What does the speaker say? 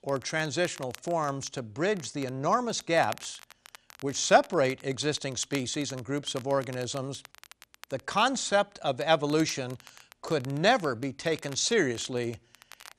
or transitional forms to bridge the enormous gaps which separate existing species and groups of organisms, the concept of evolution could never be taken seriously